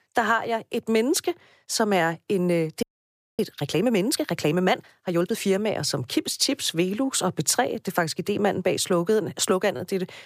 der har jeg et menneske, som er en det er et reklamemenneske, reklamemand, har hjulpet firmaer som Kims, Chips, Velux og b Det er faktisk idémanden bag sloganet. Slukken, det, det,